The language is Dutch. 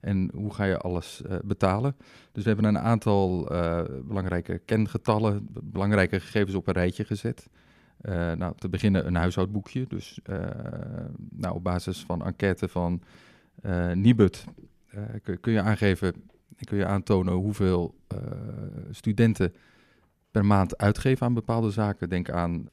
en hoe ga je alles uh, betalen. Dus we hebben een aantal uh, belangrijke kengetallen, belangrijke gegevens op een rijtje gezet. Uh, nou, te beginnen een huishoudboekje, dus uh, nou, op basis van enquête van uh, Nibud uh, kun je aangeven, kun je aantonen hoeveel uh, studenten per maand uitgeven aan bepaalde zaken, denk aan